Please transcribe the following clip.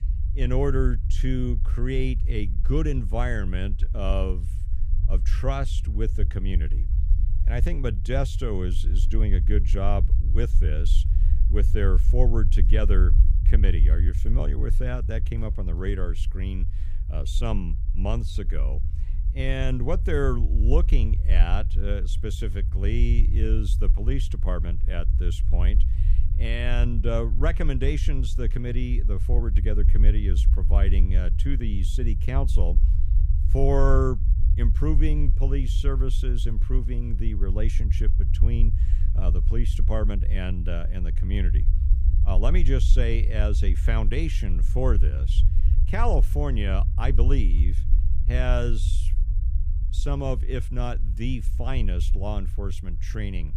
in order to create a good environment of, of trust with the community. And I think Modesto is, is doing a good job with this. With their Forward Together Committee. Are you familiar with that? That came up on the radar screen uh, some months ago. And what they're looking at uh, specifically is the police department at this point and uh, recommendations the committee, the Forward Together Committee, is providing uh, to the city council for. Improving police services, improving the relationship between uh, the police department and, uh, and the community. Uh, let me just say, as a foundation for this, California, I believe, has some of, if not the finest, law enforcement training